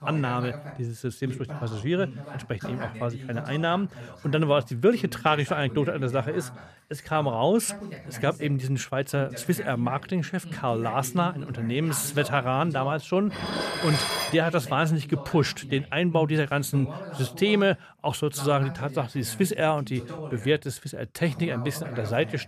Annahme dieses Systems durch die Passagiere. Entsprechend eben auch quasi keine Einnahmen. Und dann war es die wirkliche tragische Anekdote an der Sache ist, es kam raus, es gab eben diesen Schweizer Swissair-Marketing-Chef Karl Larsner, ein Unternehmensveteran damals schon, und der hat das wahnsinnig gepusht, den Einbau dieser ganzen Systeme, auch sozusagen die Tatsache, die Swissair und die bewährte Swissair-Technik ein bisschen an der Seite